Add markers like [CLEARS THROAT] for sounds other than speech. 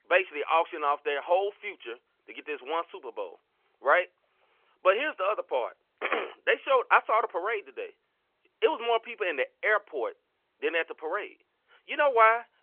basically auctioned off their whole future to get this one Super Bowl, right? But here's the other part. [CLEARS THROAT] they showed I saw the parade today. It was more people in the airport than at the parade. You know why?